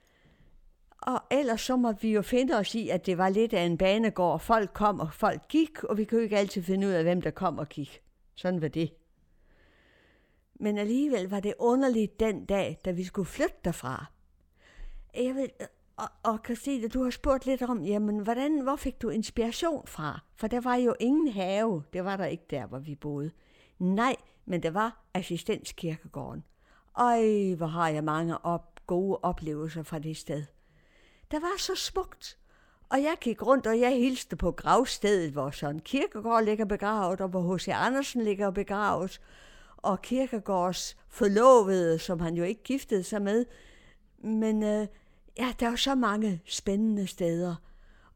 Og ellers så måtte vi jo finde os i, at det var lidt af en banegård. Folk kom og folk gik, og vi kunne ikke altid finde ud af, hvem der kom og gik. Sådan var det. Men alligevel var det underligt den dag, da vi skulle flytte derfra. Jeg ved, og, og Christine, du har spurgt lidt om, jamen, hvordan, hvor fik du inspiration fra? For der var jo ingen have. Det var der ikke der, hvor vi boede. Nej, men det var assistentskirkegården. Ej, hvor har jeg mange op- gode oplevelser fra det sted. Der var så smukt. Og jeg gik rundt, og jeg hilste på gravstedet, hvor sådan kirkegård ligger begravet, og hvor H.C. Andersen ligger begravet, og kirkegårds forlovede, som han jo ikke giftede sig med. Men øh, ja, der var så mange spændende steder.